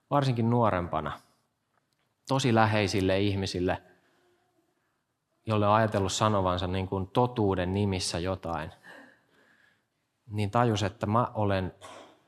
varsinkin nuorempana tosi läheisille ihmisille, joille on ajatellut sanovansa niin kuin totuuden nimissä jotain niin tajus, että mä olen,